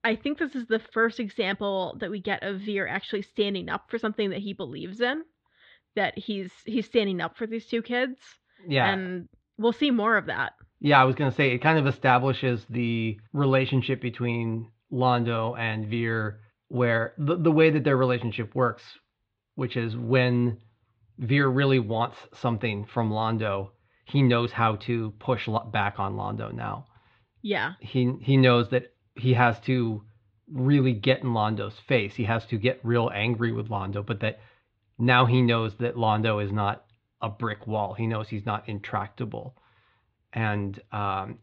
I think this is the first example that we get of Veer actually standing up for something that he believes in, that he's he's standing up for these two kids. Yeah. And we'll see more of that. Yeah, I was going to say it kind of establishes the relationship between Londo and Veer where the, the way that their relationship works, which is when Veer really wants something from Londo, he knows how to push back on Londo now. Yeah. He he knows that he has to really get in Londo's face. He has to get real angry with Londo, but that now he knows that Londo is not a brick wall. He knows he's not intractable. And um,